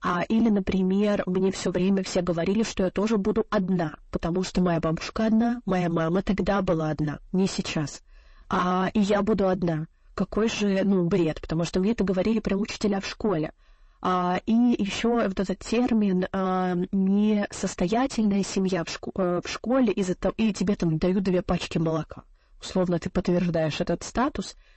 Uh, или, например, мне все время все говорили, что я тоже буду одна, потому что моя бабушка одна, моя мама тогда была одна, не сейчас, а uh, и я буду одна. Какой же ну бред, потому что мне это говорили про учителя в школе. И еще в этот термин несостоятельная семья в школе, и тебе там дают две пачки молока. Условно ты подтверждаешь этот статус,